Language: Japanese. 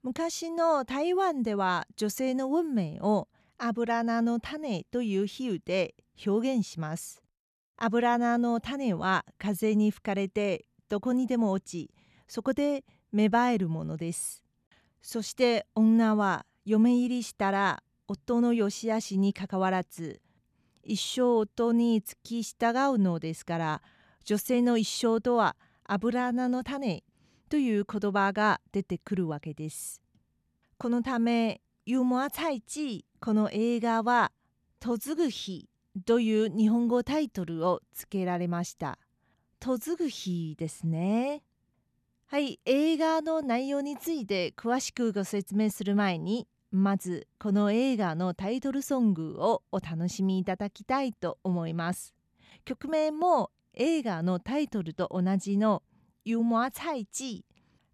昔の台湾では女性の運命を油菜の種という比喩で表現します。アブラナの種は風に吹かれてどこにでも落ちそこで芽生えるものですそして女は嫁入りしたら夫の良し悪しに関わらず一生夫に突き従うのですから女性の一生とはアブラナの種という言葉が出てくるわけですこのためユーモア在地この映画は嫁ぐ日どういう日本語タイトルをつけられましたとずぐ日ですね。はい、映画の内容について詳しくご説明する前に、まずこの映画のタイトルソングをお楽しみいただきたいと思います。曲名も映画のタイトルと同じの y もあついち